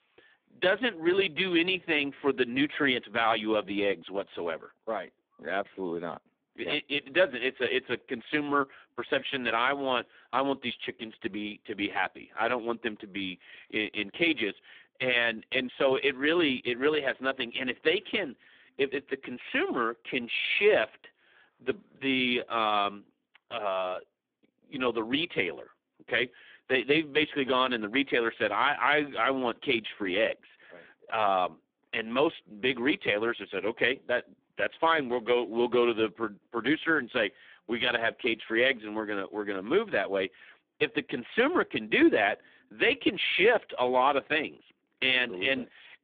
doesn't really do anything for the nutrient value of the eggs whatsoever right absolutely not yeah. it, it doesn't it's a it's a consumer perception that i want i want these chickens to be to be happy i don't want them to be in, in cages and, and so it really, it really has nothing. And if they can, if, if the consumer can shift the, the, um, uh, you know, the retailer, okay, they, they've basically gone and the retailer said, I, I, I want cage free eggs. Right. Um, and most big retailers have said, okay, that, that's fine. We'll go, we'll go to the pro- producer and say, we gotta have cage free eggs and we're gonna, we're gonna move that way. If the consumer can do that, they can shift a lot of things. And, and